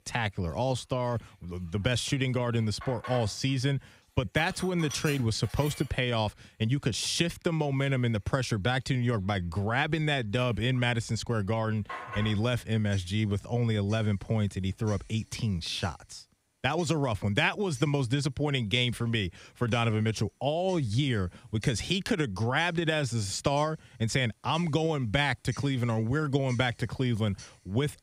all-star, the best shooting guard in the sport all season, but that's when the trade was supposed to pay off and you could shift the momentum and the pressure back to New York by grabbing that dub in Madison Square Garden and he left MSG with only 11 points and he threw up 18 shots. That was a rough one. That was the most disappointing game for me for Donovan Mitchell all year because he could have grabbed it as a star and saying, "I'm going back to Cleveland, or we're going back to Cleveland with